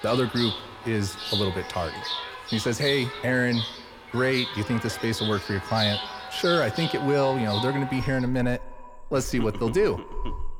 The other group is a little bit tardy, and he says, "Hey, Aaron, great. Do you think this space will work for your client?" Sure, I think it will. You know, they're gonna be here in a minute. Let's see what they'll do.